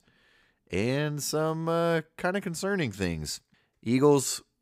and some uh, kind of concerning things. eagles